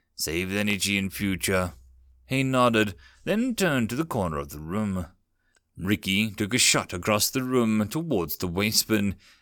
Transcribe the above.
Save the energy in future. He nodded, then turned to the corner of the room. Ricky took a shot across the room towards the waste bin,